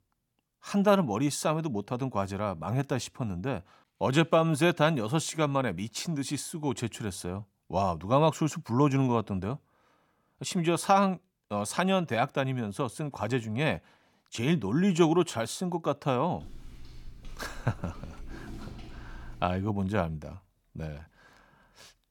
한 달은 머리 싸매도 못하던 과제라 망했다 싶었는데 어젯밤새단 6시간 만에 미친듯이 쓰고 제출했어요. 와, 누가 막 술술 불러주는 것 같던데요. 심지어 (4학년) 대학 다니면서 쓴 과제 중에 제일 논리적으로 잘쓴것 같아요 아 이거 뭔지 압니다 네